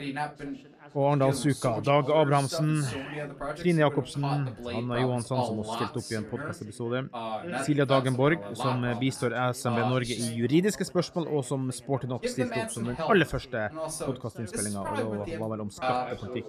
på Arendalsuka. Dag Abrahamsen, Trine Jacobsen, Hanna Johan Sandsom, som også stilte opp i en podkastepisode. Silja Dagenborg, som bistår SMB Norge i juridiske spørsmål, og som sporty nok stilte opp som den aller første podkastinnspillinga, og det var vel om